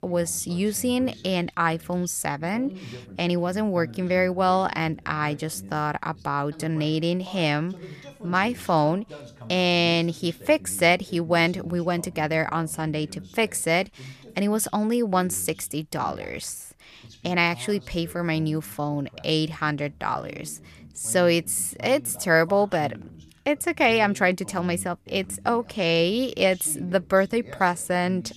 was using an iphone 7 and it wasn't working very well and i just thought about donating him my phone and he fixed it he went we went together on sunday to fix it and it was only $160 and i actually paid for my new phone $800 so it's it's terrible but it's okay. I'm trying to tell myself it's okay. It's the birthday present